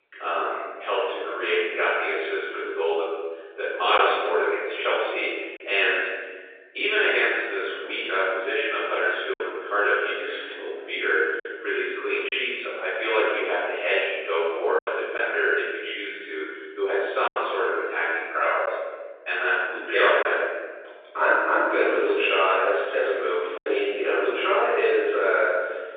um helped to create and got the assist for the goal that that Mata yep. scored against Chelsea and. Even against this weak opposition of Huddersfield and Cardiff, you do still fear for these clean sheets. So I feel like you have to hedge and go for a defender if you choose to, who has some sort of attacking prowess, and that's Luke Shaw, yeah. right? I'm I'm good with Luke Shaw as as a move. I mean, you know, Luke Shaw is